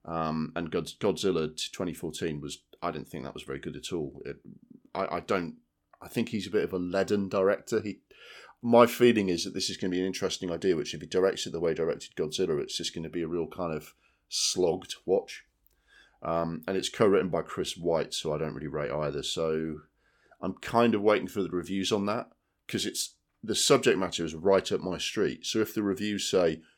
and God, Godzilla 2014 was. I didn't think that was very good at all. It, I, I don't. I think he's a bit of a leaden director. He. My feeling is that this is going to be an interesting idea, which if he directs it the way he directed Godzilla, it's just going to be a real kind of slogged watch. Um, and it's co written by Chris White, so I don't really rate either. So I'm kind of waiting for the reviews on that, because it's. The subject matter is right up my street, so if the reviews say,